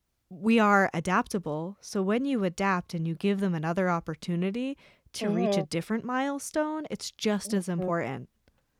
we are adaptable so when you adapt and you give them another opportunity to mm-hmm. reach a different milestone it's just mm-hmm. as important